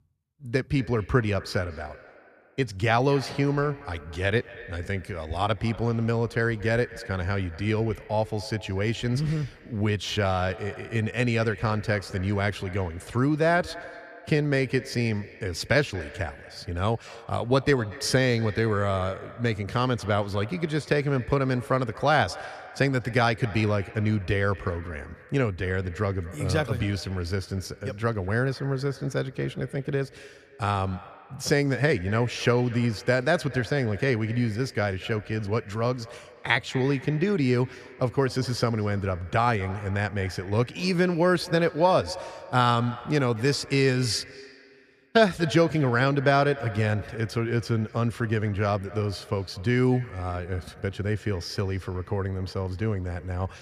that people are pretty upset about. It's gallows humor. I get it. I think a lot of people in the military get it. It's kind of how you deal with awful situations, mm-hmm. which, uh, I- in any other context than you actually going through that, can make it seem especially callous. You know uh, what they were saying, what they were uh, making comments about, was like you could just take him and put him in front of the class, saying that the guy could be like a new dare program. You know, dare the drug ab- exactly. uh, abuse and resistance, yep. uh, drug awareness and resistance education. I think it is. Um, saying that hey you know show these that that's what they're saying like hey we could use this guy to show kids what drugs actually can do to you of course this is someone who ended up dying and that makes it look even worse than it was um you know this is the joking around about it, again, it's a—it's an unforgiving job that those folks do. Uh, I bet you they feel silly for recording themselves doing that now.